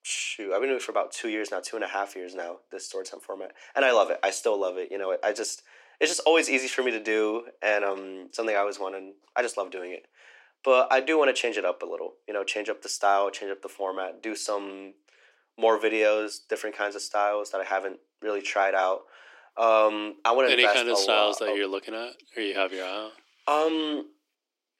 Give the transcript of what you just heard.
shoot, I've been doing it for about two years, now two and a half years now this storytime format and I love it. I still love it, you know I just it's just always easy for me to do and um, something I always wanted I just love doing it. But I do want to change it up a little you know change up the style, change up the format, do some more videos, different kinds of styles that I haven't really tried out. Um, i want to any kind of styles of, that you're looking at or you have your eye? um